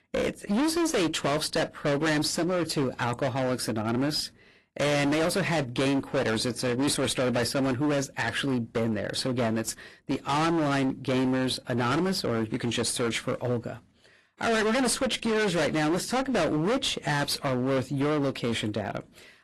It uses a 12 step program similar to Alcoholics Anonymous. And they also have Game Quitters. It's a resource started by someone who has actually been there. So again, that's the Online Gamers Anonymous, or you can just search for Olga. All right, we're going to switch gears right now. Let's talk about which apps are worth your location data.